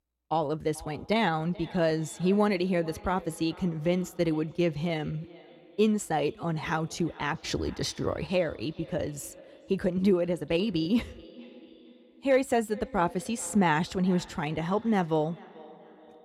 all of this went down because he wanted to hear this prophecy convinced that it would give him insight on how to actually destroy harry because he couldn't do it as a baby harry says that the prophecy smashed when he was trying to help neville